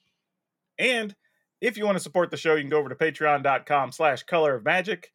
And if you want to support the show, you can go over to patreon.com/slash color of magic.